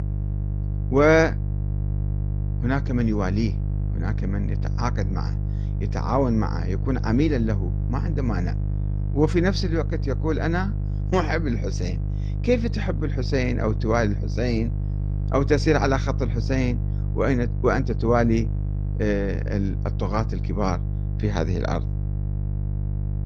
و هناك من يواليه، هناك من يتعاقد معه، يتعاون معه، يكون عميلا له، ما عنده معنى وفي نفس الوقت يقول انا احب الحسين، كيف تحب الحسين او توالي الحسين او تسير على خط الحسين وانت توالي الطغاة الكبار في هذه الارض.